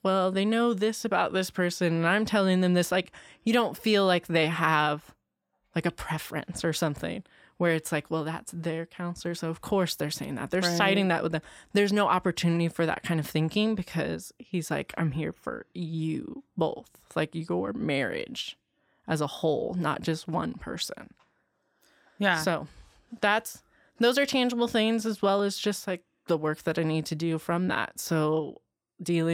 well they know this about this person and i'm telling them this like you don't feel like they have like a preference or something where it's like, well, that's their counselor, so of course they're saying that. They're right. citing that with them. There's no opportunity for that kind of thinking because he's like, I'm here for you both. It's like you go marriage as a whole, not just one person. Yeah. So that's those are tangible things as well as just like the work that I need to do from that. So